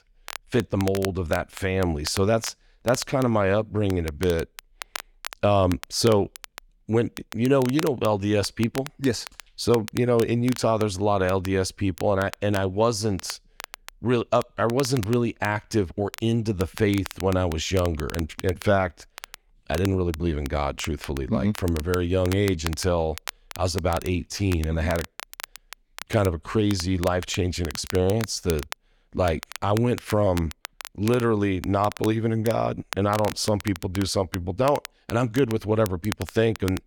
fit the mold of that family. So that's, that's kind of my upbringing a bit. Um, so when, you know, you know, LDS people. Yes. So, you know, in Utah, there's a lot of LDS people and I, and I wasn't really up, uh, I wasn't really active or into the faith when I was younger. And in fact, I didn't really believe in God truthfully, like mm-hmm. from a very young age until I was about 18 and I had a, kind of a crazy life changing experience that like I went from literally not believing in God and I don't some people do, some people don't. And I'm good with whatever people think and,